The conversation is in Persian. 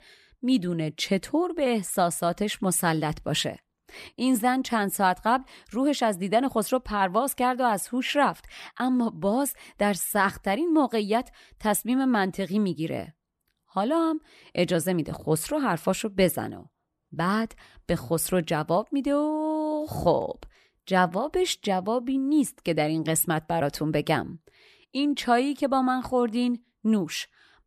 میدونه چطور به احساساتش مسلط باشه این زن چند ساعت قبل روحش از دیدن خسرو پرواز کرد و از هوش رفت اما باز در سختترین موقعیت تصمیم منطقی میگیره حالا هم اجازه میده خسرو حرفاشو بزنه بعد به خسرو جواب میده و خوب جوابش جوابی نیست که در این قسمت براتون بگم این چایی که با من خوردین نوش